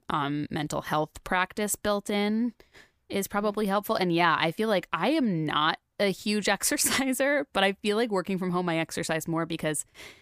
um mental health practice built in. Is probably helpful, and yeah, I feel like I am not a huge exerciser, but I feel like working from home, I exercise more because